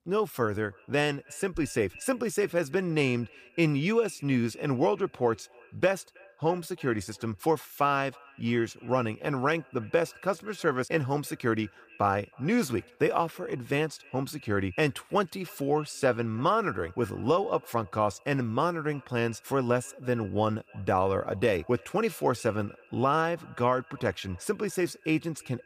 no further than Simply Safe. Simply Safe has been named in US News and World Reports best Home security system for five. Years running and ranked the best customer service in home security by Newsweek. They offer advanced home security and 24 7 monitoring with low upfront costs and monitoring plans for less than $1 a day. With 24 7 live guard protection, Simply agents can